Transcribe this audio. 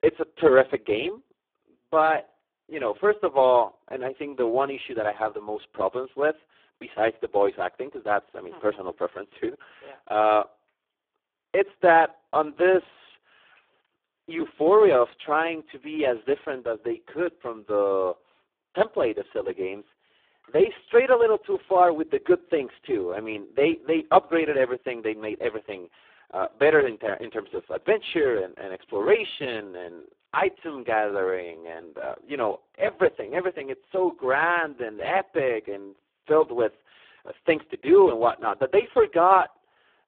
it's a terrific game but you know, first of all, and I think the one issue that I have the most problems with, besides the boys acting, because that's I mean mm-hmm. personal preference too, yeah. uh, it's that on this euphoria of trying to be as different as they could from the template of silly games, they strayed a little too far with the good things too. I mean, they they upgraded everything, they made everything. Uh, better in, ter- in terms of adventure and, and exploration and item gathering and, uh, you know, everything, everything. It's so grand and epic and filled with uh, things to do and whatnot that they forgot